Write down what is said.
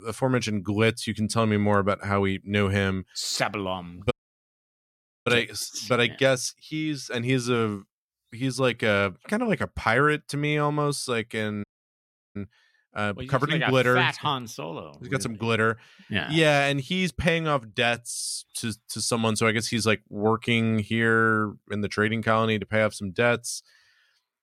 aforementioned Glitz. You can tell me more about how we know him. Sabalom. But glitz. I, but I yeah. guess he's and he's a, he's like a kind of like a pirate to me almost, like in, uh well, covered like in a glitter. Fat Han Solo. He's got, really. he's got some glitter. Yeah. Yeah, and he's paying off debts to to someone. So I guess he's like working here in the trading colony to pay off some debts.